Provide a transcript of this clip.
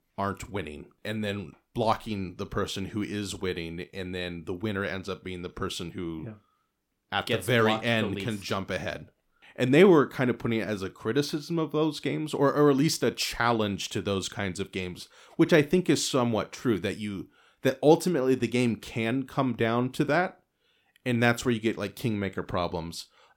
aren't winning and then blocking the person who is winning and then the winner ends up being the person who yeah. at, the lot, at the very end least. can jump ahead. And they were kind of putting it as a criticism of those games or, or at least a challenge to those kinds of games, which I think is somewhat true that you that ultimately the game can come down to that and that's where you get like kingmaker problems.